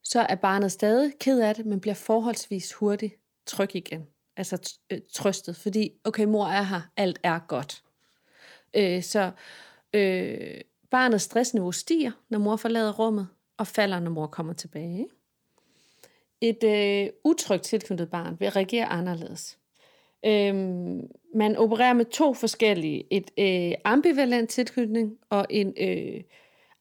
så er barnet stadig ked af det, men bliver forholdsvis hurtigt tryg igen, altså t- øh, trøstet, fordi okay, mor er her, alt er godt. Øh, så øh, barnets stressniveau stiger, når mor forlader rummet, og falder, når mor kommer tilbage, et øh, utrygt tilknyttet barn vil reagere anderledes. Øhm, man opererer med to forskellige: et øh, ambivalent tilknytning og en